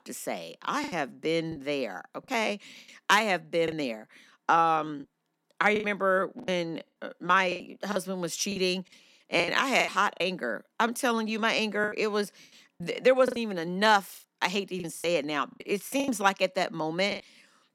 to say. I have been there, okay? I have been there. Um, I remember when my husband was cheating, and I had hot anger. I'm telling you, my anger—it was th- there wasn't even enough. I hate to even say it now. Th- it seems like at that moment,